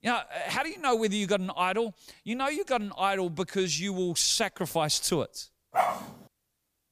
You now, how do you know whether you've got an idol? You know you've got an idol because you will sacrifice to it.